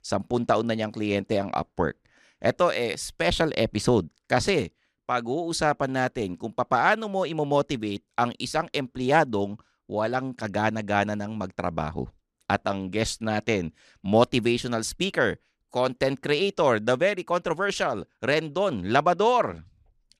10 taon na niyang kliyente ang Upwork. Ito, eh, special episode kasi pag-uusapan natin kung paano mo imomotivate ang isang empleyadong walang kagana-gana ng magtrabaho. At ang guest natin, motivational speaker, content creator, the very controversial, Rendon Labador.